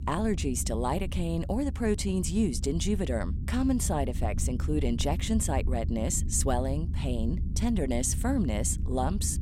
allergies to lidocaine or the proteins used in Juvederm. Common side effects include injection site redness, swelling, pain, tenderness, firmness, lumps,